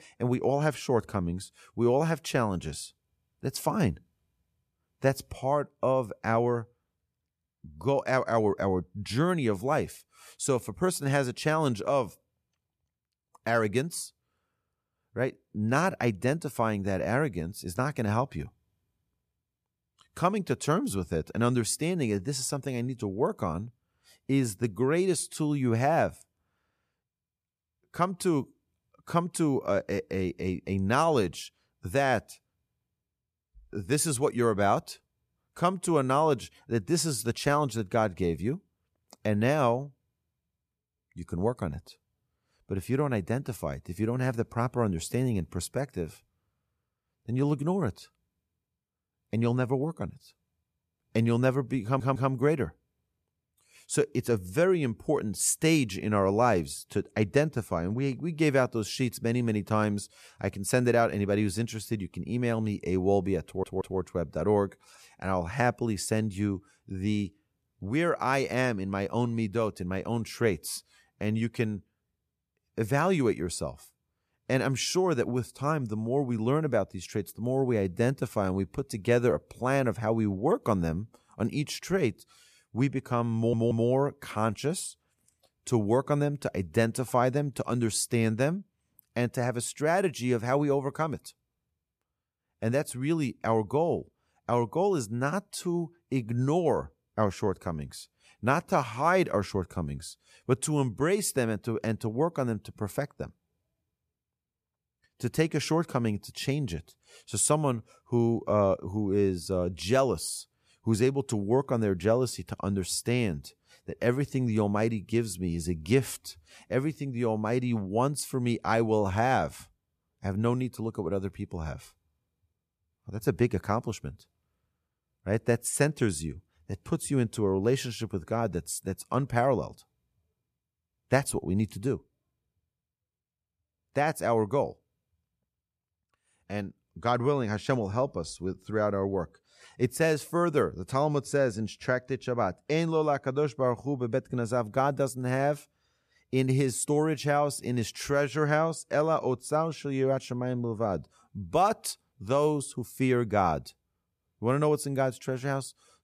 and we all have shortcomings we all have challenges that's fine that's part of our go our, our our journey of life so if a person has a challenge of arrogance right not identifying that arrogance is not going to help you coming to terms with it and understanding that this is something i need to work on is the greatest tool you have come to come to a a, a, a knowledge that this is what you're about Come to a knowledge that this is the challenge that God gave you, and now you can work on it. But if you don't identify it, if you don't have the proper understanding and perspective, then you'll ignore it, and you'll never work on it, and you'll never become greater. So it's a very important stage in our lives to identify. And we we gave out those sheets many, many times. I can send it out. Anybody who's interested, you can email me awolby at torchweb.org, and I'll happily send you the where I am in my own me in my own traits. And you can evaluate yourself. And I'm sure that with time, the more we learn about these traits, the more we identify and we put together a plan of how we work on them, on each trait. We become more conscious to work on them, to identify them, to understand them, and to have a strategy of how we overcome it. And that's really our goal. Our goal is not to ignore our shortcomings, not to hide our shortcomings, but to embrace them and to and to work on them to perfect them, to take a shortcoming to change it. So someone who uh, who is uh, jealous. Who's able to work on their jealousy to understand that everything the Almighty gives me is a gift. Everything the Almighty wants for me, I will have. I have no need to look at what other people have. Well, that's a big accomplishment, right? That centers you. That puts you into a relationship with God that's, that's unparalleled. That's what we need to do. That's our goal. And God willing, Hashem will help us with throughout our work. It says further, the Talmud says in Shabat, God doesn't have in His storage house, in His treasure house, but those who fear God. You want to know what's in God's treasure house?